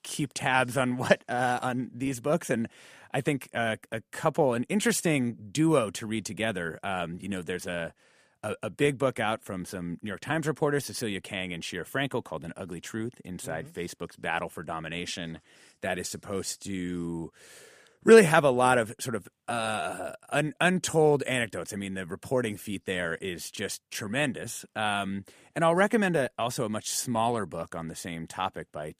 keep tabs on what uh, on these books and i think uh, a couple an interesting duo to read together um, you know there's a a big book out from some New York times reporters, Cecilia Kang and sheer Frankel called an ugly truth inside mm-hmm. Facebook's battle for domination. That is supposed to really have a lot of sort of, uh, un- untold anecdotes. I mean, the reporting feat there is just tremendous. Um, and I'll recommend a, also a much smaller book on the same topic by